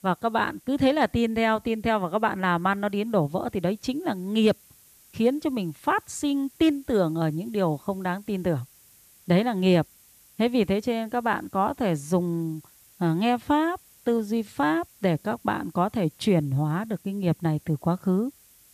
và các bạn cứ thế là tin theo tin theo và các bạn làm ăn nó đến đổ vỡ thì đấy chính là nghiệp Khiến cho mình phát sinh tin tưởng ở những điều không đáng tin tưởng. Đấy là nghiệp. Thế vì thế cho nên các bạn có thể dùng nghe pháp, tư duy pháp để các bạn có thể chuyển hóa được cái nghiệp này từ quá khứ.